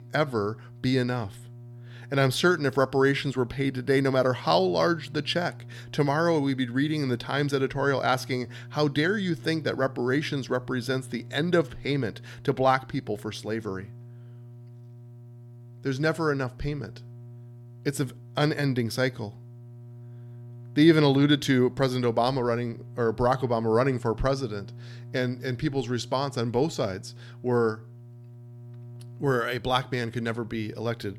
ever be enough and i'm certain if reparations were paid today no matter how large the check tomorrow we'd be reading in the times editorial asking how dare you think that reparations represents the end of payment to black people for slavery. there's never enough payment it's an unending cycle they even alluded to president obama running or barack obama running for president and and people's response on both sides were where a black man could never be elected